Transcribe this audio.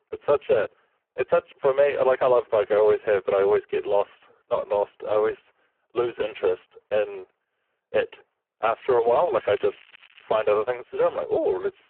It's such a, it's such, for me, like I love Pokemon, I always have, but I always get lost, not lost. I always lose interest in it after a while. Like I just find other things to do. I'm like, oh, let's,